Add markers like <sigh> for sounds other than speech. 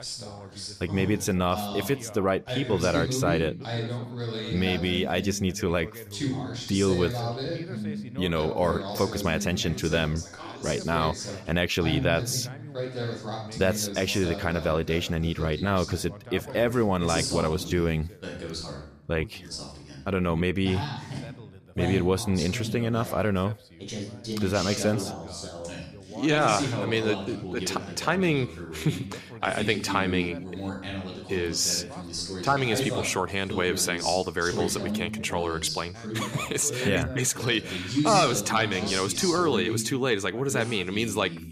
like maybe it's enough if it's the right people that are excited maybe i just need to like deal with you know or focus my attention to them right now and actually that's that's actually the kind of validation i need right now cuz if everyone liked what i was doing like i don't know maybe maybe it wasn't interesting enough i don't know does that make sense yeah i mean the the, the t- timing <laughs> I, I think timing is timing is people's shorthand way of saying all the variables that we can't control or explain <laughs> it's, yeah it's basically oh it was timing you know it was too early it was too late it's like what does that mean it means like